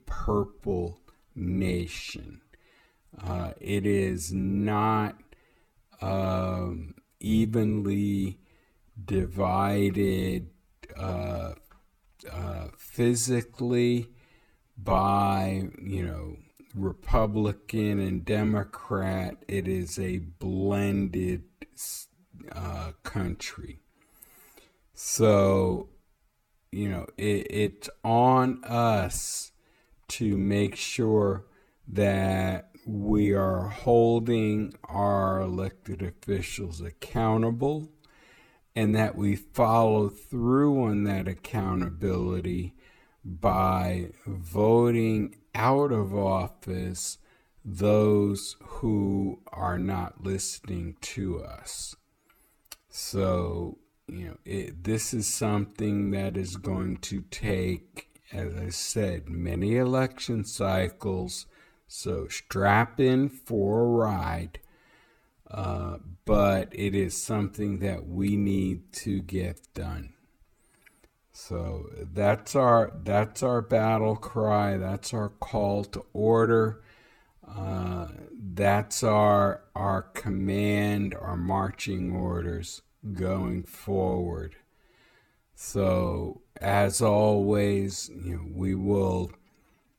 purple nation. Uh, it is not um, evenly divided uh, uh, physically. By you know Republican and Democrat, it is a blended uh, country. So, you know it, it's on us to make sure that we are holding our elected officials accountable, and that we follow through on that accountability by voting out of office those who are not listening to us. So, you know, it, this is something that is going to take, as I said, many election cycles. So, strap in for a ride, uh, but it is something that we need to get done. So, that's our, that's our battle cry. That's our call to order. Uh, that's our, our command, our marching orders going forward. So, as always, you know, we will